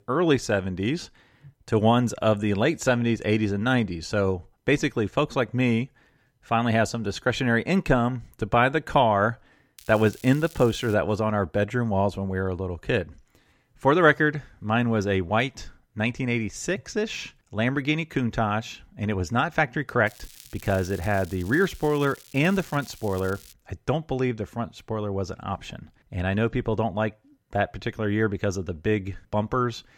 early 70s. To ones of the late 70s, 80s, and 90s. So basically, folks like me finally have some discretionary income to buy the car that was in the poster that was on our bedroom walls when we were a little kid. For the record, mine was a white 1986-ish Lamborghini Countach, and it was not factory correct because it had the rear spoiler and the front spoiler. I don't believe the front spoiler was an option, and I know people don't like that particular year because of the big bumpers.